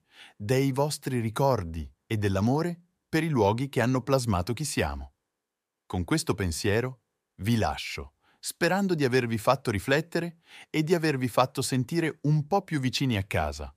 dei vostri ricordi e dell'amore per i luoghi che hanno plasmato chi siamo. Con questo pensiero vi lascio, sperando di avervi fatto riflettere e di avervi fatto sentire un po più vicini a casa,